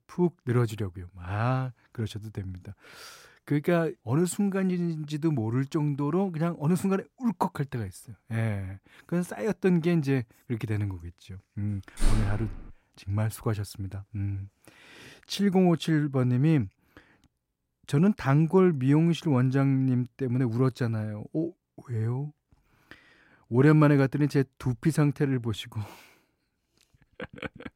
푹 늘어지려고요. 아, 그러셔도 됩니다. 그러니까 어느 순간인지도 모를 정도로 그냥 어느 순간에 울컥할 때가 있어요. 예. 그 쌓였던 게 이제 이렇게 되는 거겠죠. 음, 오늘 하루 정말 수고하셨습니다. 음 7057번 님이, 저는 단골 미용실 원장님 때문에 울었잖아요. 오, 왜요? 오랜만에 갔더니 제 두피 상태를 보시고